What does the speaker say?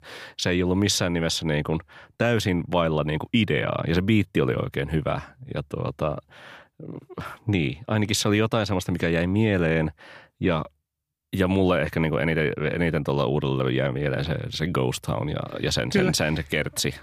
se ei ollut missään nimessä niin kuin täysin vailla niin kuin ideaa ja se biitti oli oikein hyvä ja tuota, niin, ainakin se oli jotain sellaista, mikä jäi mieleen ja ja mulle ehkä niinku eniten, eniten tuolla uudella levyllä jää se, se, Ghost Town ja, ja sen, sen, sen, se kertsi.